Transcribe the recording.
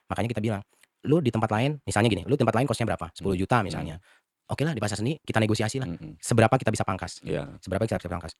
Makanya kita bilang, lu di tempat lain misalnya gini, lu tempat lain kosnya berapa? 10 hmm. juta misalnya. Hmm. Oke lah di pasar seni kita negosiasi lah mm-hmm. seberapa kita bisa pangkas yeah. seberapa kita bisa pangkas